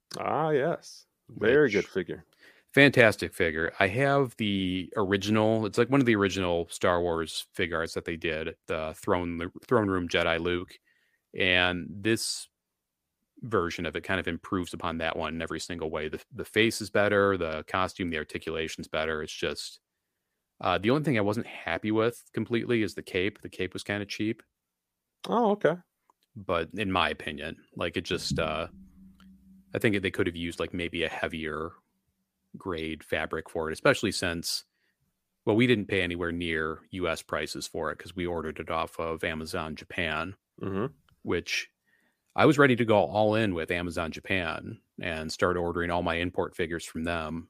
ah yes very which, good figure fantastic figure i have the original it's like one of the original star wars arts that they did the throne, throne room jedi luke and this version of it kind of improves upon that one in every single way the, the face is better the costume the articulation is better it's just uh, the only thing i wasn't happy with completely is the cape the cape was kind of cheap oh okay but in my opinion like it just uh i think they could have used like maybe a heavier grade fabric for it especially since well we didn't pay anywhere near us prices for it because we ordered it off of amazon japan mm-hmm. which i was ready to go all in with amazon japan and start ordering all my import figures from them